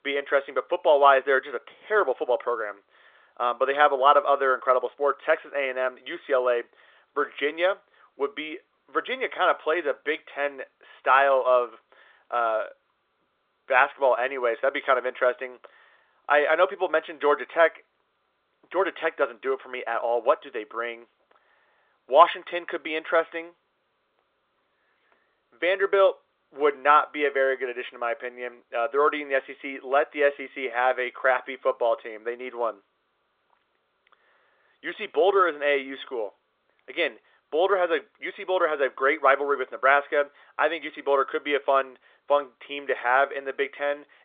be interesting, but football-wise, they're just a terrible football program. Um, but they have a lot of other incredible sports. texas a&m, ucla, virginia would be virginia kind of plays a big ten style of uh, basketball anyway. so that'd be kind of interesting. I, I know people mentioned georgia tech. georgia tech doesn't do it for me at all. what do they bring? washington could be interesting. Vanderbilt would not be a very good addition, in my opinion. Uh, they're already in the SEC. Let the SEC have a crappy football team. They need one. UC Boulder is an AAU school. Again, Boulder has a UC Boulder has a great rivalry with Nebraska. I think UC Boulder could be a fun fun team to have in the Big Ten,